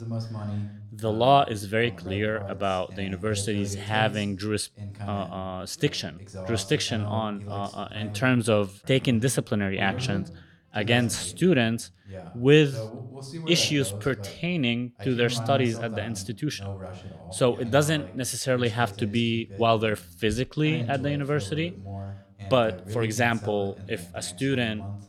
The law is very clear about the universities having jurisdiction uh, uh, jurisdiction on uh, uh, in terms of taking disciplinary actions against students with issues pertaining to their studies at the institution. So it doesn't necessarily have to be while they're physically at the university. But for example, if a student